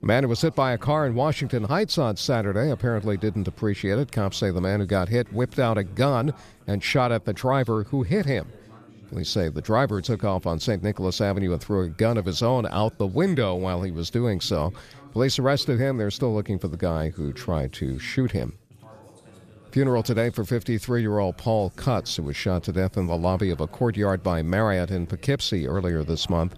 A man who was hit by a car in Washington Heights on Saturday apparently didn't appreciate it. Cops say the man who got hit whipped out a gun and shot at the driver who hit him police say the driver took off on st. nicholas avenue and threw a gun of his own out the window while he was doing so. police arrested him. they're still looking for the guy who tried to shoot him. funeral today for 53-year-old paul cutts, who was shot to death in the lobby of a courtyard by marriott in poughkeepsie earlier this month.